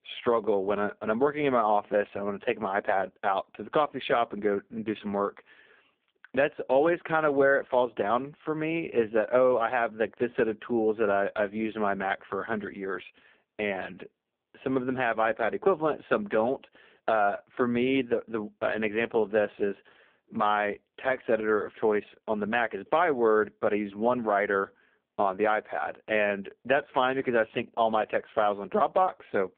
struggle when I, when I'm working in my office. I want to take my iPad out to the coffee shop and go and do some work. That's always kind of where it falls down for me is that oh I have like this set of tools that I have used in my Mac for hundred years, and some of them have iPad equivalent, some don't. Uh, for me, the the uh, an example of this is my text editor of choice on the Mac is Byword, but I use One Writer on the iPad, and that's fine because I sync all my text files on Dropbox. So